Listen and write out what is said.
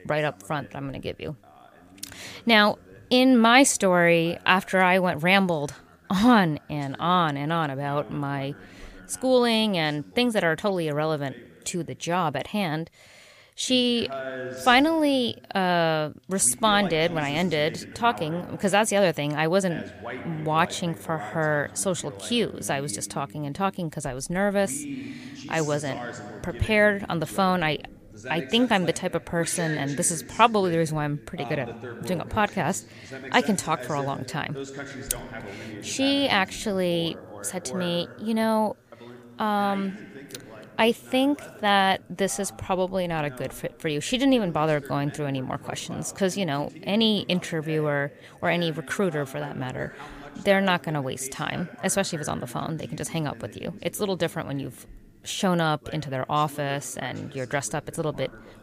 right up front that I'm going to give you. Now, in my story, after I went rambled. On and on and on about my schooling and things that are totally irrelevant to the job at hand. She finally uh, responded when I ended talking, because that's the other thing. I wasn't watching for her social cues. I was just talking and talking because I was nervous. I wasn't prepared on the phone. I, I think I'm the type of person, and this is probably the reason why I'm pretty good at doing a podcast, I can talk for a long time. She actually said to me, You know, um, I think that this is probably not a good fit for you. She didn't even bother going through any more questions because, you know, any interviewer or any recruiter for that matter, they're not going to waste time, especially if it's on the phone. They can just hang up with you. It's a little different when you've shown up into their office and you're dressed up. It's a little bit